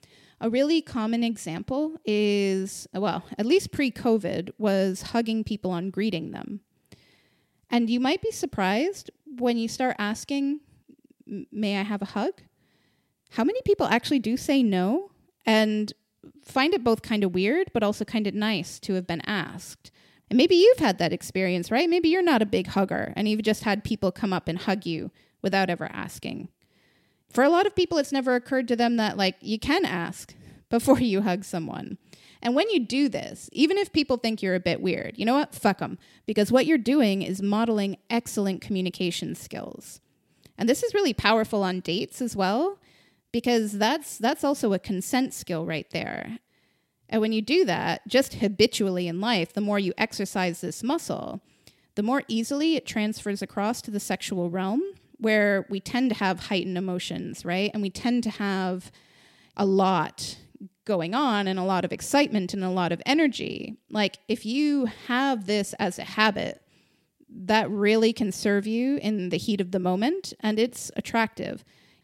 A really common example is well, at least pre COVID, was hugging people on greeting them. And you might be surprised when you start asking, May I have a hug? How many people actually do say no and find it both kind of weird, but also kind of nice to have been asked and maybe you've had that experience right maybe you're not a big hugger and you've just had people come up and hug you without ever asking for a lot of people it's never occurred to them that like you can ask before you hug someone and when you do this even if people think you're a bit weird you know what fuck them because what you're doing is modeling excellent communication skills and this is really powerful on dates as well because that's that's also a consent skill right there and when you do that, just habitually in life, the more you exercise this muscle, the more easily it transfers across to the sexual realm, where we tend to have heightened emotions, right? And we tend to have a lot going on and a lot of excitement and a lot of energy. Like, if you have this as a habit, that really can serve you in the heat of the moment and it's attractive.